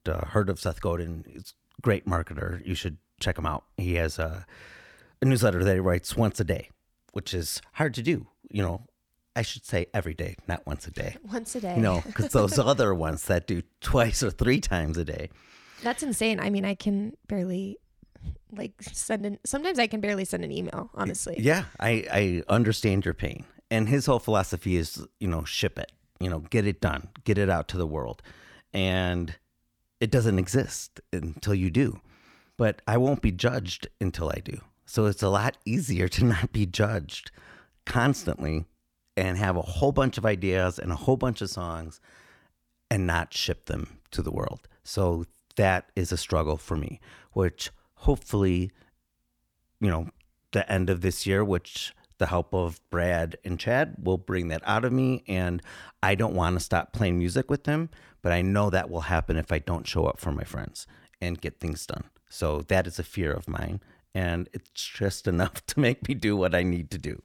uh, heard of Seth Godin, he's a great marketer. You should check him out. He has a, a newsletter that he writes once a day, which is hard to do. You know, I should say every day, not once a day. Once a day. You no, know, because those other ones that do twice or three times a day. That's insane. I mean, I can barely. Like sending, sometimes I can barely send an email, honestly. Yeah, I, I understand your pain. And his whole philosophy is, you know, ship it, you know, get it done, get it out to the world. And it doesn't exist until you do. But I won't be judged until I do. So it's a lot easier to not be judged constantly and have a whole bunch of ideas and a whole bunch of songs and not ship them to the world. So that is a struggle for me, which Hopefully, you know, the end of this year, which the help of Brad and Chad will bring that out of me and I don't want to stop playing music with them, but I know that will happen if I don't show up for my friends and get things done. So that is a fear of mine. and it's just enough to make me do what I need to do.